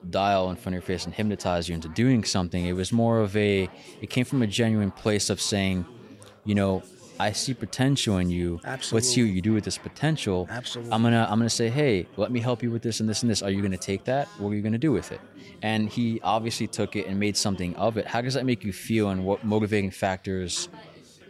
dial in front of your face and hypnotize you into doing something it was more of a it came from a genuine place of saying you know i see potential in you let's see you? you do with this potential Absolutely. i'm gonna i'm gonna say hey let me help you with this and this and this are you gonna take that what are you gonna do with it and he obviously took it and made something of it how does that make you feel and what motivating factors